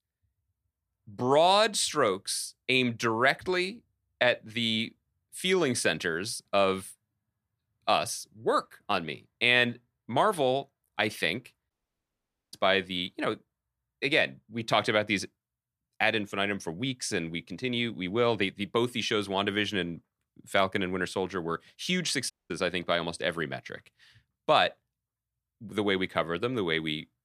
broad strokes aimed directly at the feeling centers of us work on me. And Marvel, I think, evidenced by the, you know, again, we talked about these ad infinitum for weeks and we continue, we will. They, they, both these shows, WandaVision and Falcon and Winter Soldier were huge successes, I think, by almost every metric. But the way we cover them, the way we